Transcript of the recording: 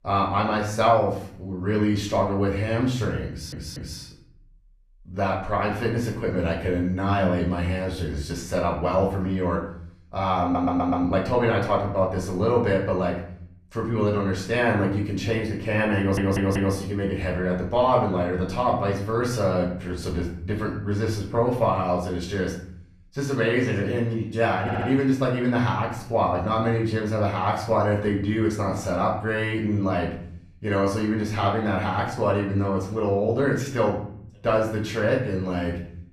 uh, i myself really struggle with hamstrings that prime fitness equipment i can annihilate my hamstrings it's just set up well for me or um, like toby and i talked about this a little bit but like for people that don't understand like you can change the cam angle so you can make it heavier at the bottom and lighter at the top vice versa so just di- different resistance profiles and it's just it's just amazing and yeah and even just like even the hack squat like not many gyms have a hack squat and if they do it's not set up great and like you know, so even just having that hack squat, even though it's a little older, it still yeah. does the trick, yeah. and like